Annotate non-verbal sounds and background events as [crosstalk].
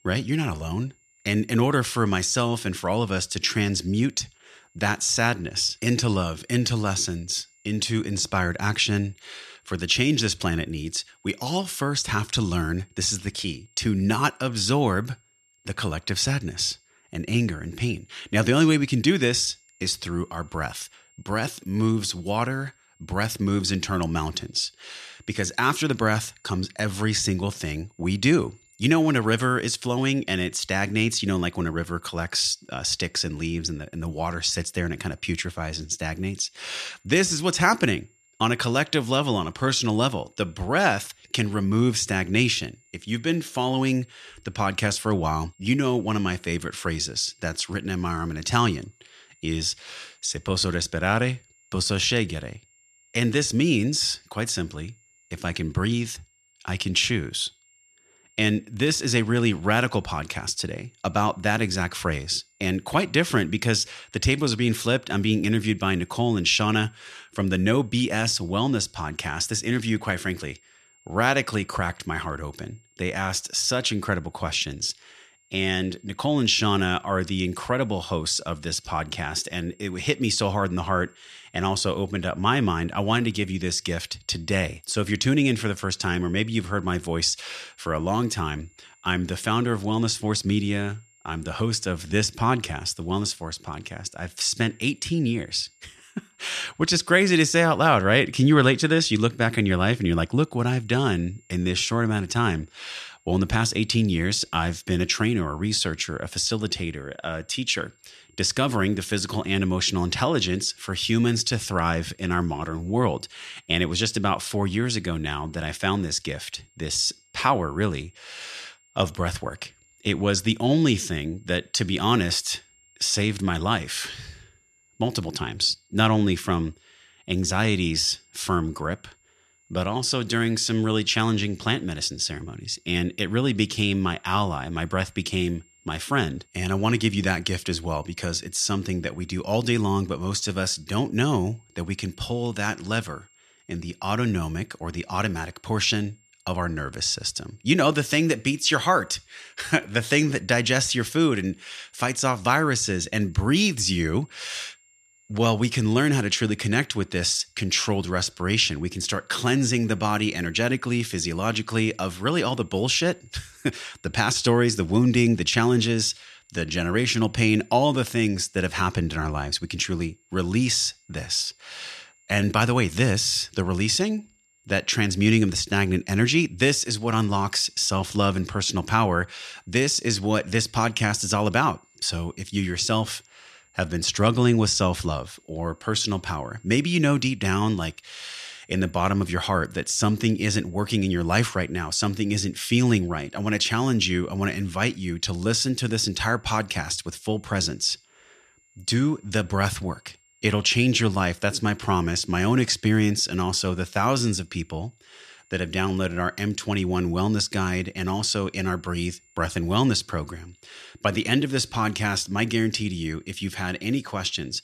right you're not alone and in order for myself and for all of us to transmute that sadness into love, into lessons, into inspired action for the change this planet needs, we all first have to learn this is the key to not absorb the collective sadness and anger and pain. Now, the only way we can do this is through our breath. Breath moves water, breath moves internal mountains. Because after the breath comes every single thing we do you know when a river is flowing and it stagnates you know like when a river collects uh, sticks and leaves and the, and the water sits there and it kind of putrefies and stagnates this is what's happening on a collective level on a personal level the breath can remove stagnation if you've been following the podcast for a while you know one of my favorite phrases that's written in my arm in italian is se posso respirare posso scegliere and this means quite simply if i can breathe i can choose and this is a really radical podcast today about that exact phrase and quite different because the tables are being flipped. I'm being interviewed by Nicole and Shauna from the No BS Wellness podcast. This interview, quite frankly, radically cracked my heart open. They asked such incredible questions. And Nicole and Shauna are the incredible hosts of this podcast. And it hit me so hard in the heart and also opened up my mind. I wanted to give you this gift today. So, if you're tuning in for the first time, or maybe you've heard my voice for a long time, I'm the founder of Wellness Force Media. I'm the host of this podcast, the Wellness Force podcast. I've spent 18 years. [laughs] Which is crazy to say out loud, right? Can you relate to this? You look back on your life and you're like, look what I've done in this short amount of time. Well, in the past 18 years, I've been a trainer, a researcher, a facilitator, a teacher, discovering the physical and emotional intelligence for humans to thrive in our modern world. And it was just about four years ago now that I found this gift, this power really of breath work. It was the only thing that, to be honest, saved my life. Multiple times, not only from anxiety's firm grip, but also during some really challenging plant medicine ceremonies. And it really became my ally. My breath became my friend. And I wanna give you that gift as well, because it's something that we do all day long, but most of us don't know that we can pull that lever in the autonomic or the automatic portion of our nervous system. You know, the thing that beats your heart, [laughs] the thing that digests your food and fights off viruses and breathes you. Well, we can learn how to truly connect with this controlled respiration. We can start cleansing the body energetically, physiologically of really all the bullshit, [laughs] the past stories, the wounding, the challenges, the generational pain, all the things that have happened in our lives. We can truly release this. And by the way, this, the releasing, that transmuting of the stagnant energy, this is what unlocks self love and personal power. This is what this podcast is all about. So if you yourself, have been struggling with self love or personal power. Maybe you know deep down, like in the bottom of your heart, that something isn't working in your life right now, something isn't feeling right. I wanna challenge you, I wanna invite you to listen to this entire podcast with full presence. Do the breath work, it'll change your life. That's my promise. My own experience, and also the thousands of people. That have downloaded our M21 Wellness Guide and also in our Breathe, Breath, and Wellness program. By the end of this podcast, my guarantee to you if you've had any questions